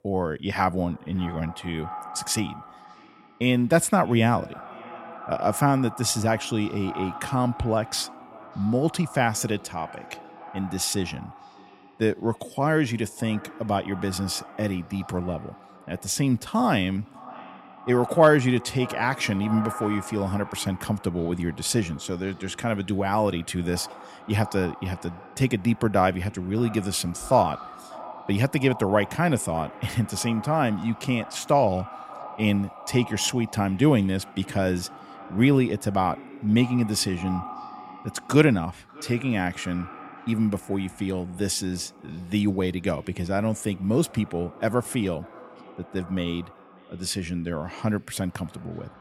or you have one and you're going to succeed. And that's not reality. Uh, I found that this is actually a, a complex, multifaceted topic and decision. That requires you to think about your business at a deeper level. At the same time, it requires you to take action even before you feel 100% comfortable with your decision. So there's kind of a duality to this. You have to, you have to take a deeper dive. You have to really give this some thought, but you have to give it the right kind of thought. And at the same time, you can't stall and take your sweet time doing this because really it's about making a decision that's good enough, taking action. Even before you feel this is the way to go, because I don't think most people ever feel that they've made a decision they're 100% comfortable with.